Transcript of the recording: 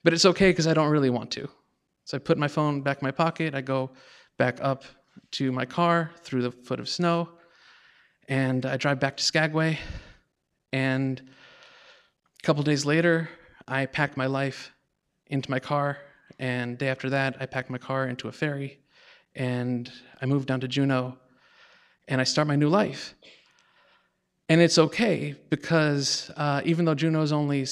but it's okay because i don't really want to so i put my phone back in my pocket i go back up to my car through the foot of snow and i drive back to skagway and a couple days later i pack my life into my car and day after that i pack my car into a ferry and i move down to juneau and i start my new life and it's OK, because uh, even though Juneau is only